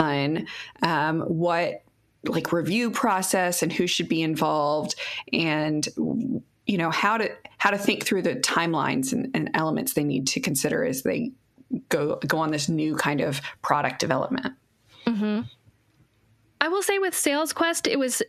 Um, what like review process and who should be involved, and you know how to how to think through the timelines and, and elements they need to consider as they Go go on this new kind of product development. Mm-hmm. I will say with SalesQuest, it was